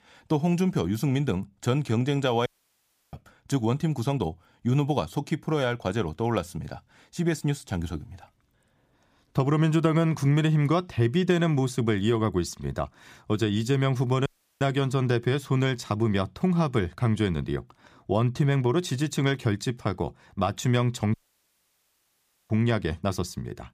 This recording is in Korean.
또 홍준표, 유승민 등전 경쟁자와의 결합, 즉 원팀 구성도 윤 후보가 속히 풀어야 할 과제로 떠올랐습니다. CBS 뉴스 장규석입니다. 더불어민주당은 국민의 힘과 대비되는 모습을 이어가고 있습니다. 어제 이재명 후보는 이낙연 전 대표의 손을 잡으며 통합을 강조했는데요. 원팀 행보로 지지층을 결집하고 맞춤형 정책을 공략에 나섰습니다.